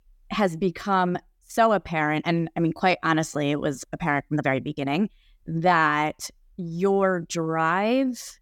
has become so apparent. And I mean, quite honestly, it was apparent from the very beginning, that your drive